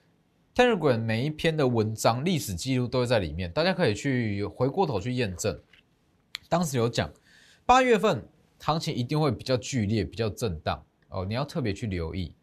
，Telegram 每一篇的文章历史记录都会在里面，大家可以去回过头去验证，当时有讲八月份行情一定会比较剧烈，比较震荡哦，你要特别去留意